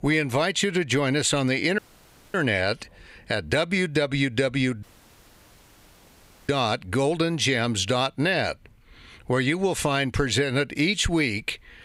We invite you to join us on the Internet at www.goldengems.net, where you will find presented each week